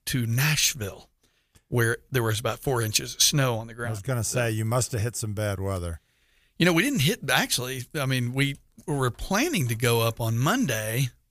to Nashville, where there was about four inches of snow on the ground. I was gonna say you must have hit some bad weather. You know, we didn't hit actually, I mean, we were planning to go up on Monday,